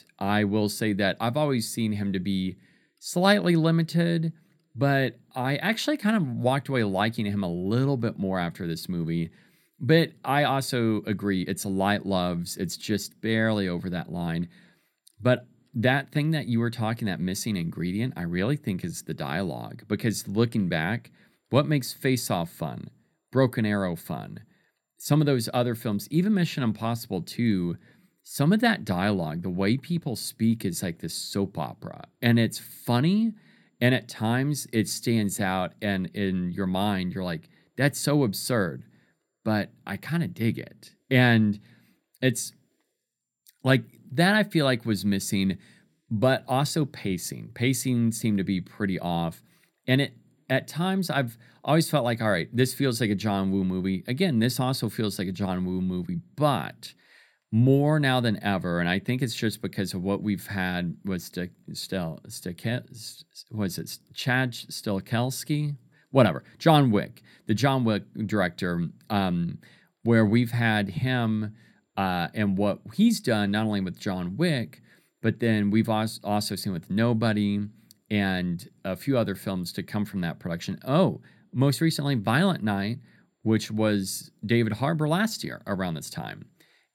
I will say that I've always seen him to be slightly limited, but I actually kind of walked away liking him a little bit more after this movie but i also agree it's a light loves it's just barely over that line but that thing that you were talking that missing ingredient i really think is the dialogue because looking back what makes face off fun broken arrow fun some of those other films even mission impossible too some of that dialogue the way people speak is like this soap opera and it's funny and at times it stands out and in your mind you're like that's so absurd but i kind of dig it and it's like that i feel like was missing but also pacing pacing seemed to be pretty off and it at times i've always felt like all right this feels like a john woo movie again this also feels like a john woo movie but more now than ever and i think it's just because of what we've had was still was it chad Stilkowski Shasta- Whatever, John Wick, the John Wick director, um, where we've had him uh, and what he's done, not only with John Wick, but then we've also seen with Nobody and a few other films to come from that production. Oh, most recently, Violent Night, which was David Harbour last year around this time.